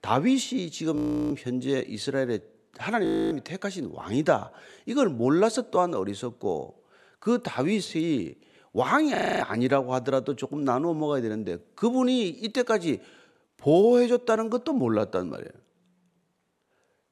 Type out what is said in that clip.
다윗이 지금 현재 이스라엘에 하나님이 택하신 왕이다. 이걸 몰랐어 또한 어리석고 그 다윗이 왕이 아니라고 하더라도 조금 나누어 먹어야 되는데 그분이 이때까지. 보호해줬다는 것도 몰랐단 말이에요.